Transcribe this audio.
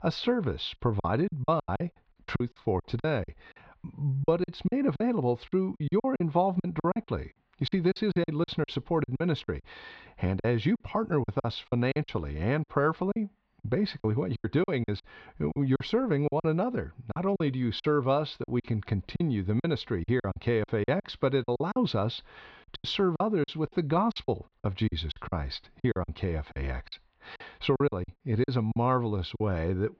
a service provided by Truth for Today, but it's made available through your involvement directly. You see, this is a listener supported ministry, and as you partner with us financially and prayerfully, Basically, what you're doing is you're serving one another. Not only do you serve us that we can continue the ministry here on KFAX, but it allows us to serve others with the gospel of Jesus Christ here on KFAX. So, really, it is a marvelous way that